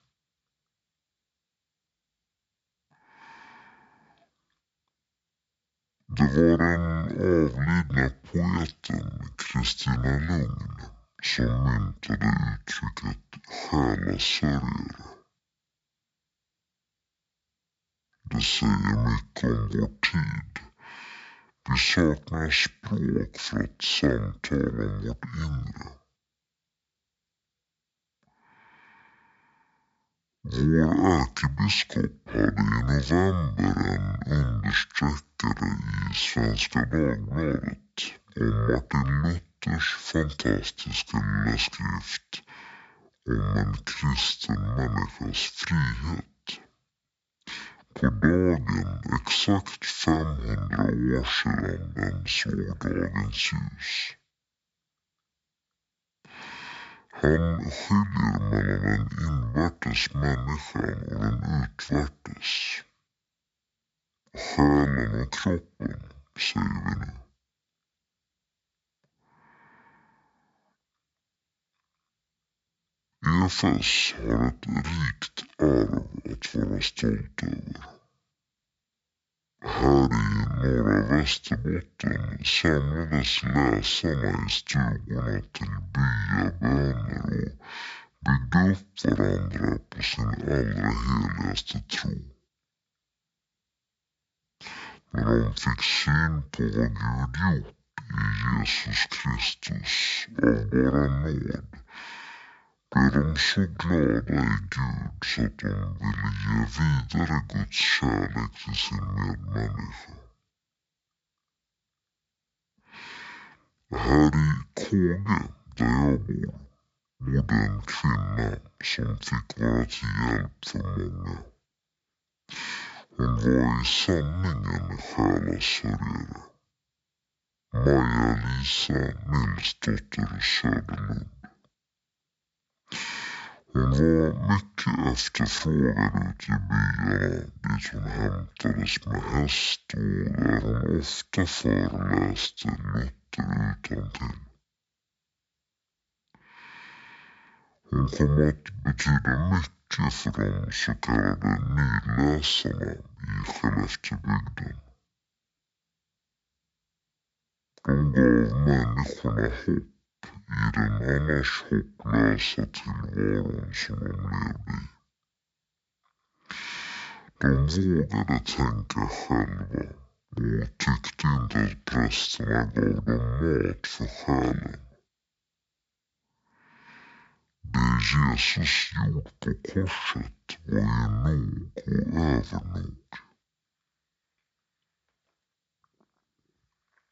Det var den avlidna poeten Kristina Lugn som myntade uttrycket själasörjare. Det säger mycket om vår tid. Vi saknar språk för att samtala om vårt inre. Vår ärkebiskop hade i november en understreckare i Svenska Dagbladet om Martin Luthers fantastiska lilla skrift Om en kristen människas frihet. På dagen exakt 500 år sedan den såg dagens ljus. Han skiljer mellan den invärtes människan och den utvärtes. Själen och kroppen, säger vi nu. Efs har ett rikt arv att vara stolt över. Här i norra Västerbotten samlades läsarna i stugorna till byaböner och byggde upp varandra på sin allra heligaste tro. När de fick syn på vad Gud gjort i Jesus Kristus, av bara nåd blev de så glada i Gud så att de ville ge vidare Guds kärlek till sin medmänniska. Här i Kåge, där jag bor, bodde en kvinna som fick vara till hjälp för många. Hon var i sanningen en sörjare, Maja-Lisa Nilsdotter Söderlund. Hon var mycket efterfrågad ute i byarna dit hon hämtades med häst och där hon ofta föreläste Luther till. Hon kom att betyda mycket för de så kallade nyläsarna i Skelleftebygden. De gav människorna hopp i den annars hopplösa tillvaron som de levde i. De vågade tänka själva och tyckte inte att prästerna gav dem mat för själen. Det Jesus gjort på korset var ju nog och övernog.